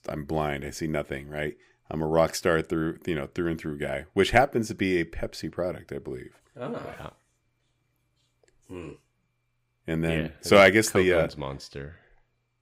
I'm blind. I see nothing. Right. I'm a rock star through you know through and through guy, which happens to be a Pepsi product, I believe. Oh yeah. Wow. Mm. And then, yeah, so I, I guess Cocoa's the uh, monster.